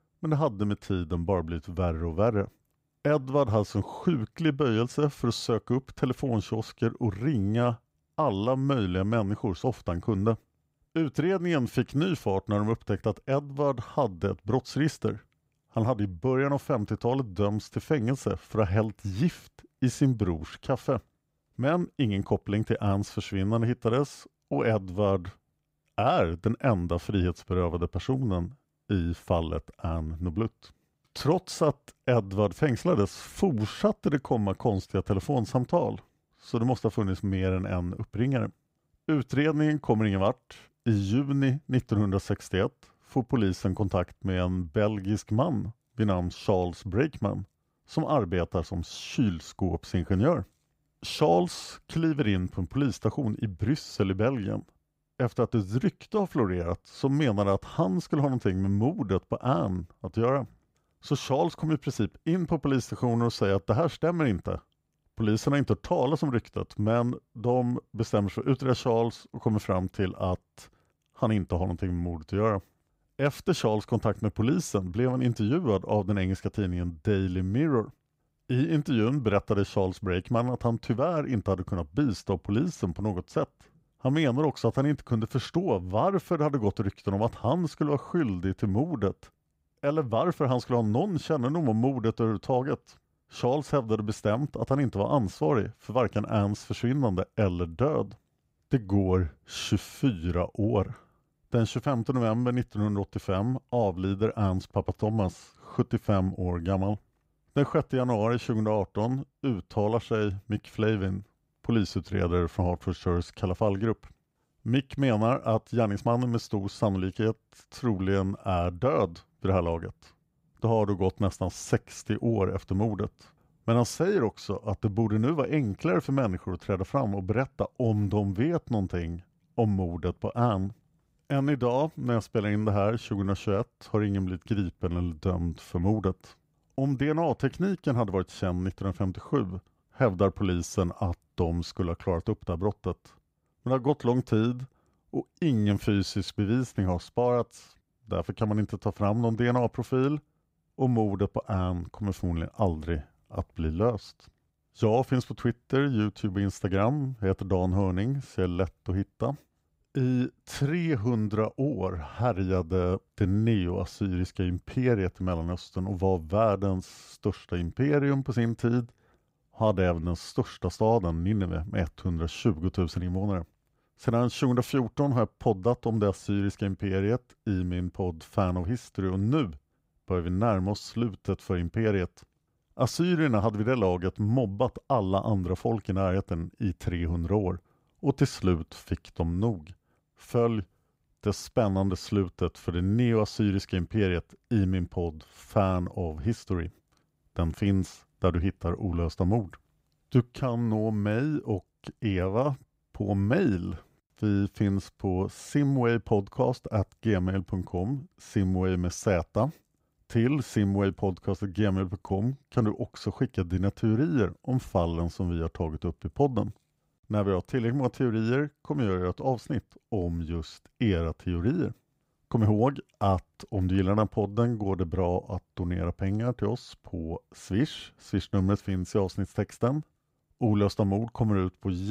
men det hade med tiden bara blivit värre och värre. Edvard hade en sjuklig böjelse för att söka upp telefonkiosker och ringa alla möjliga människor så ofta han kunde. Utredningen fick ny fart när de upptäckte att Edvard hade ett brottsregister. Han hade i början av 50-talet dömts till fängelse för att ha hällt gift i sin brors kaffe. Men ingen koppling till Ann's försvinnande hittades och Edvard är den enda frihetsberövade personen i fallet Ann Noblut. Trots att Edvard fängslades fortsatte det komma konstiga telefonsamtal så det måste ha funnits mer än en uppringare. Utredningen kommer ingen vart. I juni 1961 får polisen kontakt med en belgisk man vid namn Charles Brakeman som arbetar som kylskåpsingenjör. Charles kliver in på en polisstation i Bryssel i Belgien. Efter att ett rykte har florerat som menar det att han skulle ha någonting med mordet på Ann att göra. Så Charles kommer i princip in på polisstationen och säger att det här stämmer inte. Polisen har inte talat som ryktet men de bestämmer sig för att utreda Charles och kommer fram till att han inte har någonting med mordet att göra. Efter Charles kontakt med polisen blev han intervjuad av den engelska tidningen Daily Mirror. I intervjun berättade Charles Brakeman att han tyvärr inte hade kunnat bistå polisen på något sätt. Han menar också att han inte kunde förstå varför det hade gått rykten om att han skulle vara skyldig till mordet. Eller varför han skulle ha någon kännedom om mordet överhuvudtaget. Charles hävdade bestämt att han inte var ansvarig för varken Annes försvinnande eller död. Det går 24 år. Den 25 november 1985 avlider Ann's pappa Thomas, 75 år gammal. Den 6 januari 2018 uttalar sig Mick Flavin, polisutredare från Hartford Derres kalla Mick menar att gärningsmannen med stor sannolikhet troligen är död vid det här laget. Har det har då gått nästan 60 år efter mordet. Men han säger också att det borde nu vara enklare för människor att träda fram och berätta om de vet någonting om mordet på Ann- än idag när jag spelar in det här 2021 har ingen blivit gripen eller dömd för mordet. Om DNA-tekniken hade varit känd 1957 hävdar polisen att de skulle ha klarat upp det här brottet. Men det har gått lång tid och ingen fysisk bevisning har sparats. Därför kan man inte ta fram någon DNA-profil och mordet på Ann kommer förmodligen aldrig att bli löst. Jag finns på Twitter, Youtube och Instagram. Jag heter Dan Hörning så jag är lätt att hitta. I 300 år härjade det neoassyriska imperiet i mellanöstern och var världens största imperium på sin tid och hade även den största staden Nineve med 120 000 invånare. Sedan 2014 har jag poddat om det assyriska imperiet i min podd Fan of History och nu börjar vi närma oss slutet för imperiet. Assyrierna hade vid det laget mobbat alla andra folk i närheten i 300 år och till slut fick de nog. Följ det spännande slutet för det neoassyriska imperiet i min podd Fan of History. Den finns där du hittar olösta mord. Du kan nå mig och Eva på mail. Vi finns på simwaypodcastgmail.com. Simway med z. Till simwaypodcastgmail.com kan du också skicka dina teorier om fallen som vi har tagit upp i podden. När vi har tillräckligt med teorier kommer jag att göra ett avsnitt om just era teorier. Kom ihåg att om du gillar den här podden går det bra att donera pengar till oss på swish. Swish-numret finns i avsnittstexten. Olösta mord kommer ut på